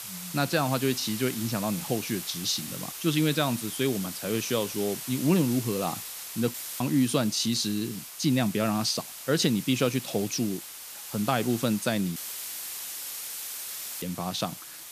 ？那这样的话，就会其实就会影响到你后续的执行了嘛？就是因为这样子，所以我们才会需要说，你无论如何啦，你的防预算其实尽量不要让它少，而且你必须要去投注。很大一部分在你研发上